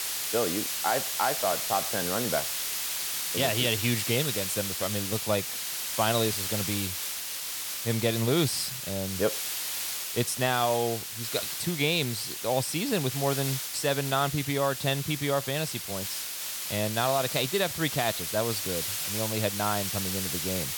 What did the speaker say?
still, you, I I thought top ten running back. It yeah, was, he had a huge game against them. I mean, it looked like finally this was going to be him getting loose and. Yep. It's now he's got two games all season with more than seven non PPR ten PPR fantasy points and not a lot of ca- he did have three catches that was good and he only had nine coming into the game,